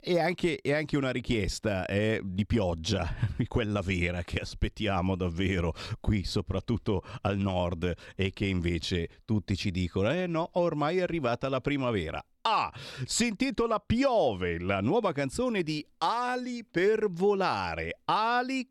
e anche, e anche una richiesta eh, di pioggia quella vera che aspettiamo davvero qui soprattutto al nord e che invece tutti ci dicono "Eh no ormai è arrivata la primavera ha ah, sentito la piove la nuova canzone di ali per volare ali